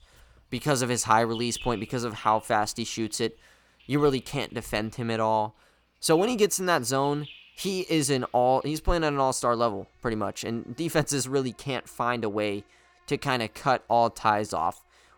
because of his high release point, because of how fast he shoots it, you really can't defend him at all. So when he gets in that zone, he is an all he's playing at an all star level, pretty much. And defenses really can't find a way to kind of cut all ties off